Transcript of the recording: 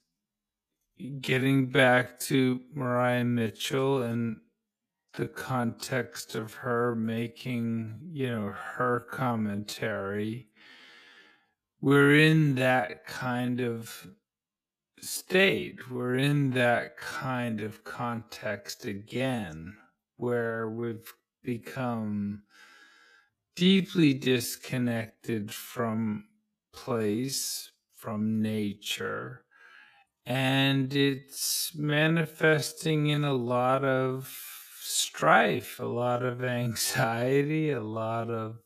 getting back to mariah mitchell and the context of her making you know her commentary we're in that kind of state we're in that kind of context again where we've become deeply disconnected from place from nature and it's manifesting in a lot of strife a lot of anxiety a lot of